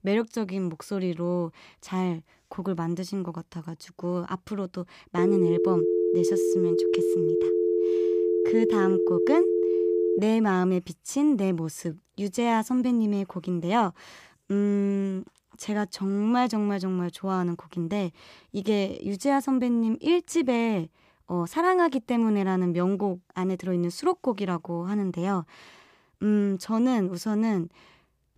매력적인 목소리로 잘 곡을 만드신 것 같아가지고 앞으로도 많은 앨범. 내셨으면 좋겠습니다. 그 다음 곡은 내 마음에 비친 내 모습 유재아 선배님의 곡인데요. 음 제가 정말 정말 정말 좋아하는 곡인데 이게 유재아 선배님 1집에 어, 사랑하기 때문에라는 명곡 안에 들어 있는 수록곡이라고 하는데요. 음 저는 우선은